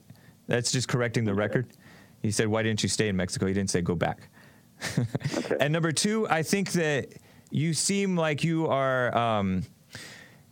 that's just correcting the okay. record. he said why didn't you stay in mexico? he didn't say go back. okay. and number two, i think that you seem like you are um,